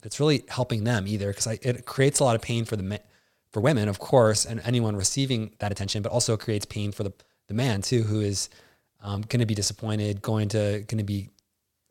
It's really helping them either because it creates a lot of pain for the for women, of course, and anyone receiving that attention. But also creates pain for the, the man too, who is um, going to be disappointed, going to going to be